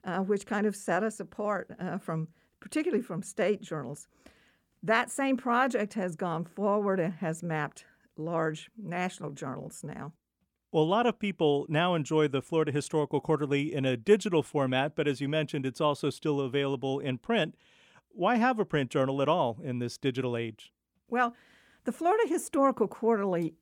uh, which kind of set us apart uh, from particularly from state journals. That same project has gone forward and has mapped large national journals now. Well, a lot of people now enjoy the Florida Historical Quarterly in a digital format, but as you mentioned, it's also still available in print. Why have a print journal at all in this digital age? Well, the florida historical quarterly